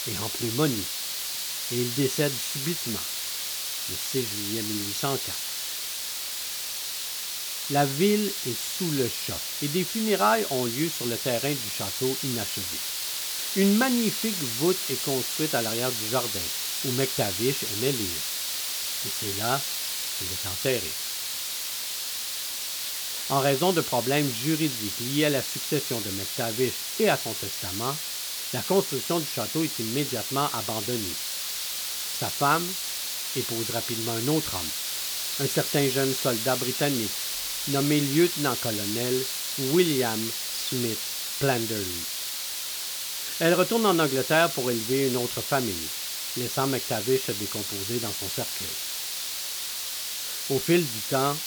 et en pneumonie et il décède subitement le 6 juillet 1804 la ville est sous le choc, et des funérailles ont lieu sur le terrain du château inachevé. Une magnifique voûte est construite à l'arrière du jardin, où Mektavich aimait lire. Et c'est là qu'il est enterré. En raison de problèmes juridiques liés à la succession de Mektavich et à son testament, la construction du château est immédiatement abandonnée. Sa femme épouse rapidement un autre homme, un certain jeune soldat britannique, Nommé lieutenant-colonel William Smith Planderleet. Elle retourne en Angleterre pour élever une autre famille, laissant McTavish se décomposer dans son cercueil. Au fil du temps,